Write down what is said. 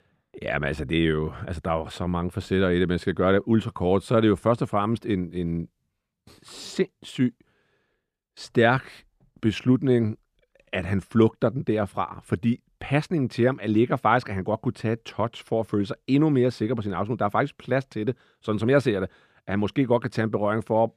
Ja, men altså, det er jo, altså, der er jo så mange facetter i det, man skal gøre det ultra kort. Så er det jo først og fremmest en, en sindssyg stærk beslutning, at han flugter den derfra. Fordi pasningen til ham er ligger faktisk, at han godt kunne tage et touch for at føle sig endnu mere sikker på sin afslutning. Der er faktisk plads til det, sådan som jeg ser det. At han måske godt kan tage en berøring for at